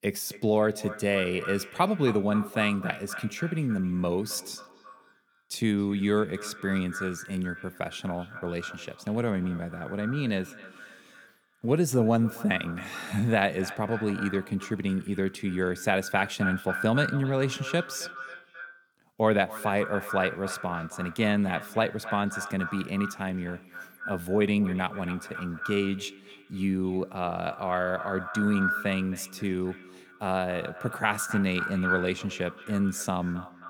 explore today is probably the one thing that is contributing the most to your experiences in your professional relationships. Now, what do I mean by that? What I mean is, what is the one thing that is probably either contributing either to your satisfaction and fulfillment in your relationships, or that fight or flight response? And again, that flight response is going to be anytime you're avoiding, you're not wanting to engage, you uh, are are doing things to uh, procrastinate in the relationship in some